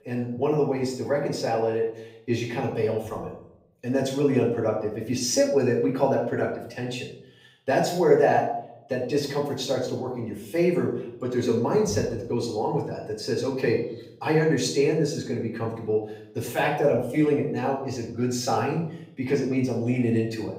and one of the ways to reconcile it, it is you kind of bail from it and that's really unproductive if you sit with it we call that productive tension that's where that that discomfort starts to work in your favor but there's a mindset that goes along with that that says okay i understand this is going to be comfortable the fact that i'm feeling it now is a good sign because it means i'm leaning into